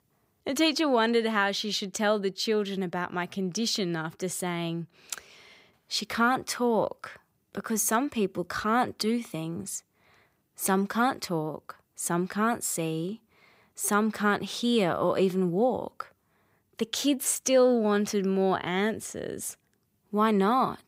The teacher wondered how she should tell the children about my condition after saying she can't talk because some people can't do things. Some can't talk, some can't see. Some can't hear or even walk. The kids still wanted more answers. Why